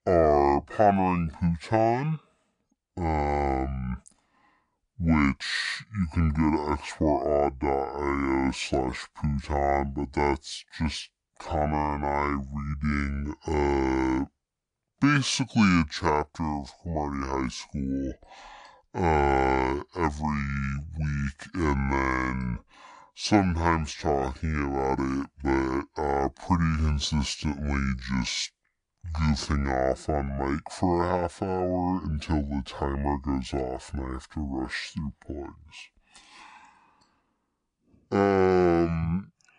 are pondering puton um, which you can go to exportod.io slash puton but that's just connor and i reading a... Uh, Basically, a chapter of Cromartie High School uh, every week, and then sometimes talking about it, but uh, pretty consistently just goofing off on mic for a half hour until the timer goes off and I have to rush through plugs. Um,